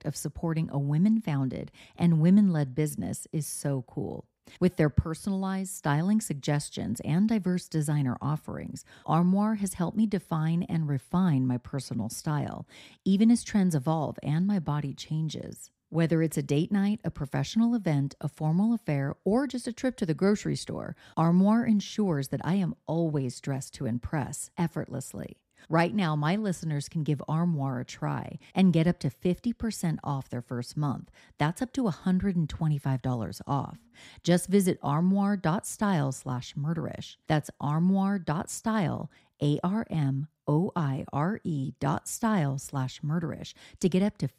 of supporting a women-founded and women-led business is so cool with their personalized styling suggestions and diverse designer offerings, Armoire has helped me define and refine my personal style, even as trends evolve and my body changes. Whether it's a date night, a professional event, a formal affair, or just a trip to the grocery store, Armoire ensures that I am always dressed to impress, effortlessly. Right now, my listeners can give Armoire a try and get up to 50% off their first month. That's up to $125 off. Just visit armoire.style/murderish. That's armoire.style a r m o i r e.style/murderish to get up to